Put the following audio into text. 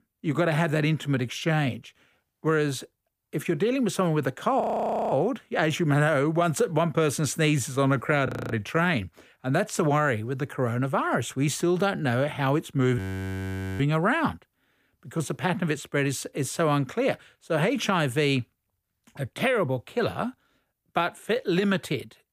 you've got to have that intimate exchange. whereas if you're dealing with someone with a cold, as you may know, once one person sneezes on a crowded train. and that's the worry with the coronavirus. we still don't know how it's moving around because the pattern of its spread is, is so unclear. so hiv, a terrible killer, but fit limited